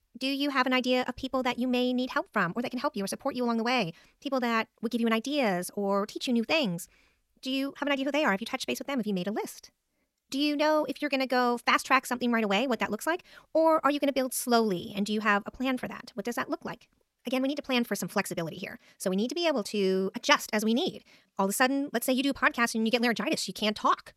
Do you have an idea of people that you may need help from or that can help you or support you along the way? People that would give you an ideas or teach you new things. Do you have an idea who they are? Have you touched base with them? Have you made a list? Do you know if you're going to go fast track something right away, what that looks like? Or are you going to build slowly? And do you have a plan for that? What does that look like? Again, we need to plan for some flexibility here. So we need to be able to adjust as we need. All of a sudden, let's say you do a podcast and you get laryngitis, you can't talk.